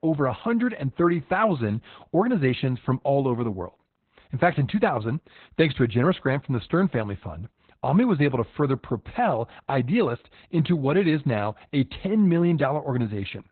over 130,000 organizations from all over the world. In fact, in 2000, thanks to a generous grant from the Stern Family Fund, Ami was able to further propel Idealist into what it is now a $10 million organization.